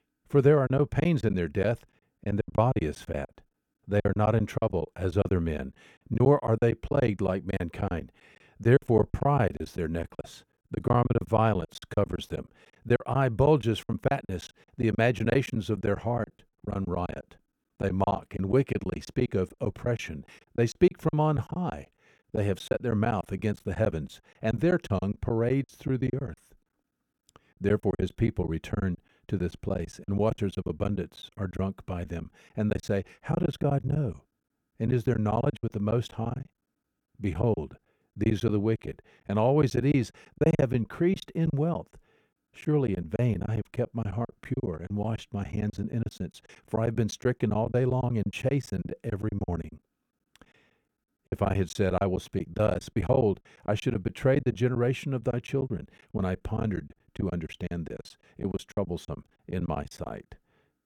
For there are no pains in their death, and their body is fat. They are not in trouble as other men, nor are they plagued like mankind. Therefore pride is their necklace. The garment of violence covers them. Their eye bulges from fatness. The imaginations of their heart run riot. They mock and wickedly speak of oppression. They speak from on high. They have set their mouth against the heavens, and their tongue parades through the earth. Therefore, his people return to this place, and waters of abundance are drunk by them. And they say, How does God know? And is there knowledge with the Most High? Behold, these are the wicked, and always at ease. They have increased in wealth. Surely in vain I have kept my heart pure, and washed my hands in innocence, for I have been stricken all day long, and chastened every morning. If I had said, I will speak thus, behold, I should have betrayed the generation of thy children. When I pondered to understand this, it was troublesome in my sight,